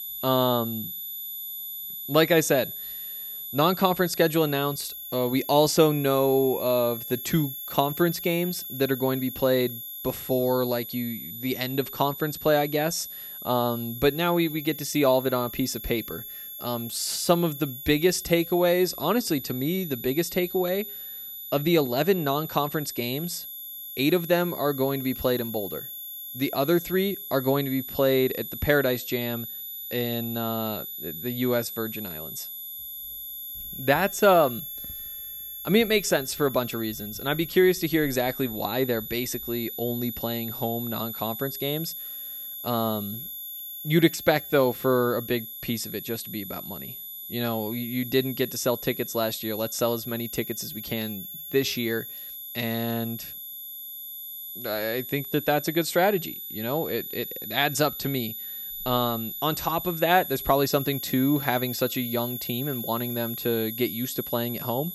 Um, like i said, non-conference schedule announced. Uh, we also know of the two conference games that are going to be played before like you the end of conference play, I guess. Um, but now we, we get to see all of it on a piece of paper. Um some of the biggest takeaways, honestly to me, the biggest takeaway of the eleven non conference games, eight of them are going to be played in Boulder. The other three are going to be played at the Paradise Jam in uh the US Virgin Islands. That's um I mean, it makes sense for a bunch of reasons, and I'd be curious to hear exactly why they're basically only playing home non-conference games. Um, you'd expect, though, for a big piece of it just to be about money. You know, you didn't get to sell tickets last year. Let's sell as many tickets as we can this year, and I think that that's a good strategy. You know, it it, it adds up to me. Um, on top of that, there's probably something to having such a young team and wanting them to get used to playing at home.